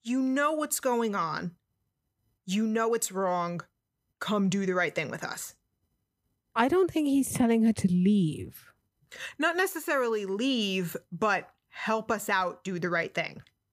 You know what's going on. You know it's wrong. Come do the right thing with us. I don't think he's telling her to leave. Not necessarily leave, but help us out do the right thing.